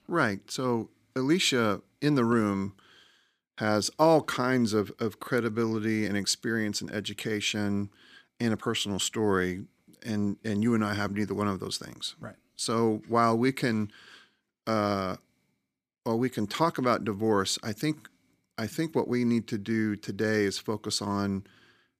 Right. So, Alicia in the room has all kinds of, of credibility and experience and education and a personal story and and you and i have neither one of those things right so while we can uh well we can talk about divorce i think i think what we need to do today is focus on